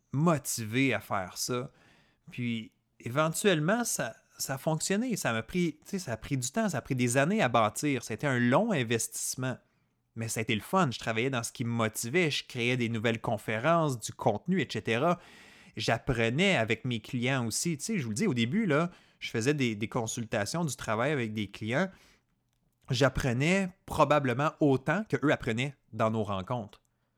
motivé à faire ça. Puis, éventuellement, ça fonctionnait. Ça, a fonctionné, ça m'a pris, ça a pris du temps, ça a pris des années à bâtir. C'était un long investissement. Mais ça a été le fun. Je travaillais dans ce qui me motivait. Je créais des nouvelles conférences, du contenu, etc. J'apprenais avec mes clients aussi. T'sais, je vous le dis au début, là, je faisais des, des consultations, du travail avec des clients. J'apprenais probablement autant qu'eux apprenaient dans nos rencontres.